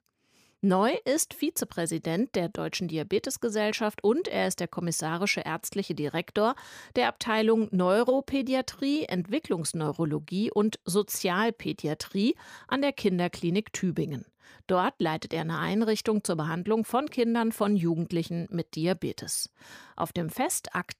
Neu ist Vizepräsident der Deutschen Diabetesgesellschaft und er ist der kommissarische ärztliche Direktor der Abteilung Neuropädiatrie, Entwicklungsneurologie und Sozialpädiatrie an der Kinderklinik Tübingen. Dort leitet er eine Einrichtung zur Behandlung von Kindern, von Jugendlichen mit Diabetes. Auf dem Festakt